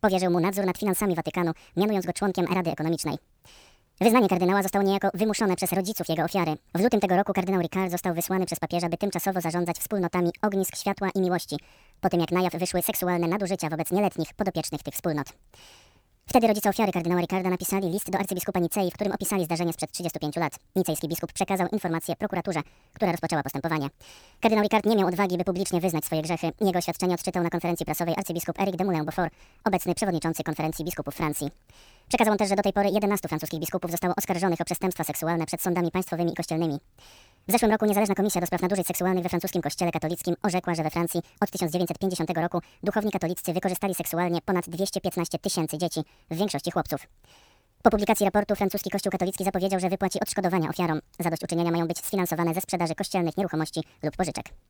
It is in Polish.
powierzył mu nadzór nad finansami Watykanu, mianując go członkiem Rady Ekonomicznej. Wyznanie kardynała zostało niejako wymuszone przez rodziców jego ofiary. W lutym tego roku kardynał Ricard został wysłany przez papieża, by tymczasowo zarządzać wspólnotami ognisk światła i miłości po tym jak najaw jaw wyszły seksualne nadużycia wobec nieletnich, podopiecznych tych wspólnot. Wtedy rodzice ofiary kardynała Ricarda napisali list do arcybiskupa Nicei, w którym opisali zdarzenie sprzed trzydziestu lat. Nicejski biskup przekazał informację prokuraturze, która rozpoczęła postępowanie. Kardynał Ricard nie miał odwagi, by publicznie wyznać swoje grzechy. Jego oświadczenie odczytał na konferencji prasowej arcybiskup Eric de Moulin obecny przewodniczący konferencji biskupów Francji. Przekazał on też, że do tej pory 11 francuskich biskupów zostało oskarżonych o przestępstwa seksualne przed sądami państwowymi i kościelnymi. W zeszłym roku niezależna komisja do spraw nadużyć seksualnych we francuskim kościele katolickim orzekła, że we Francji od 1950 roku duchowni katolicy wykorzystali seksualnie ponad 215 tysięcy dzieci, w większości chłopców. Po publikacji raportu francuski Kościół katolicki zapowiedział, że wypłaci odszkodowania ofiarom. Zadośćuczynienia mają być sfinansowane ze sprzedaży kościelnych nieruchomości lub pożyczek.